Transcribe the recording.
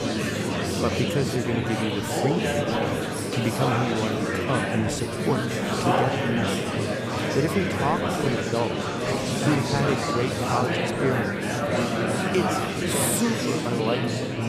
but because they're going to give you the freedom to become who you want to become and the support to get there that if we talk to an adult who had a great college experience it's super unlikely